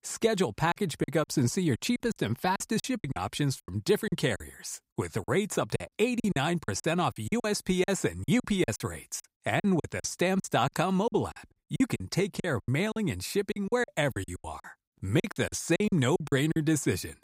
Schedule package pickups and see your cheapest and fastest shipping options from different carriers with rates up to 89% off USPS and UPS rates. And with the stamps.com mobile app, you can take care of mailing and shipping wherever you are. Make the same no-brainer decision